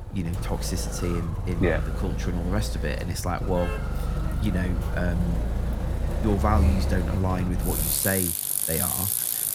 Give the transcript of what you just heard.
you know, toxicity in, in yeah. the culture and all the rest of it. And it's like, well, you know, um, your values don't align with what you say they are.